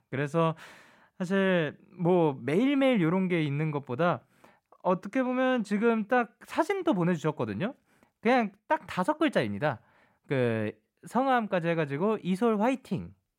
그래서 사실 뭐 매일 매일 이런 게 있는 것보다 어떻게 보면 지금 딱 사진도 보내주셨거든요. 그냥 딱 다섯 글자입니다. 그 성함까지 해가지고 이솔 화이팅.